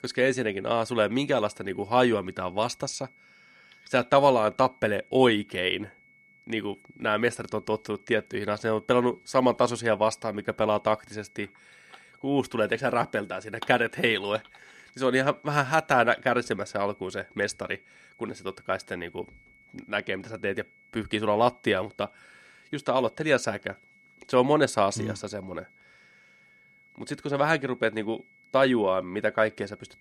ensinnäkin, aa, sulle ei minkäänlaista niinku, hajua, mitä on vastassa. Sä et tavallaan tappele oikein. Niin nämä mestarit on tottunut tiettyihin asioihin. Ne on pelannut saman tasoisia vastaan, mikä pelaa taktisesti. Kun uusi tulee, eikö räpeltää siinä kädet heilue. Niin se on ihan vähän hätään kärsimässä alkuun se mestari. Kunnes se totta kai sitten niinku näkee, mitä sä teet ja pyyhkii sulla lattia, mutta just tämä aloittelijasäkä, se on monessa asiassa mm. semmoinen. Mutta sitten kun sä vähänkin rupeat niinku, tajua, mitä kaikkea sä